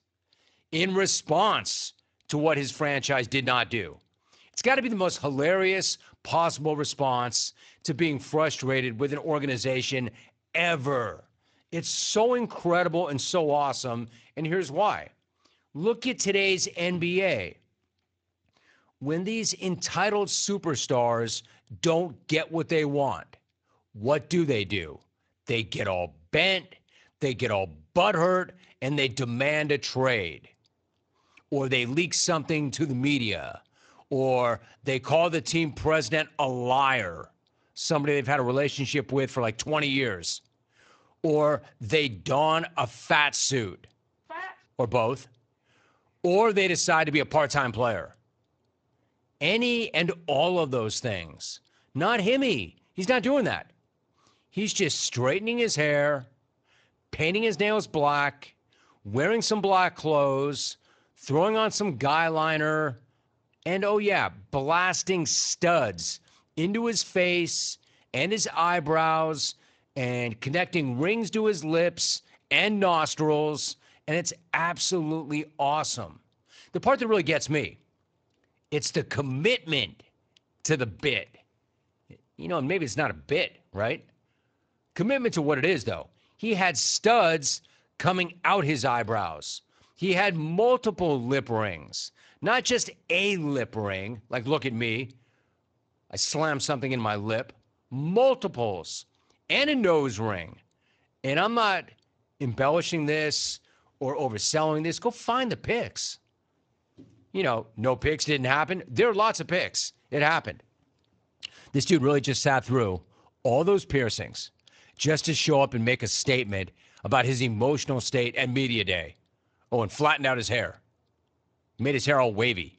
in response to what his franchise did not do. It's got to be the most hilarious possible response to being frustrated with an organization ever. It's so incredible and so awesome. And here's why. Look at today's NBA. When these entitled superstars don't get what they want, what do they do? They get all bent, they get all butthurt, and they demand a trade. Or they leak something to the media. Or they call the team president a liar somebody they've had a relationship with for like 20 years. Or they don a fat suit fat. or both. Or they decide to be a part time player. Any and all of those things. Not him. He's not doing that. He's just straightening his hair, painting his nails black, wearing some black clothes, throwing on some guy liner, and oh, yeah, blasting studs into his face and his eyebrows and connecting rings to his lips and nostrils. And it's absolutely awesome. The part that really gets me, it's the commitment to the bit. You know, and maybe it's not a bit, right? Commitment to what it is, though. He had studs coming out his eyebrows. He had multiple lip rings, not just a lip ring. Like, look at me. I slammed something in my lip. Multiples. And a nose ring. And I'm not embellishing this. Or overselling this, go find the pics. You know, no pics didn't happen. There are lots of pics. It happened. This dude really just sat through all those piercings just to show up and make a statement about his emotional state at Media Day. Oh, and flattened out his hair, made his hair all wavy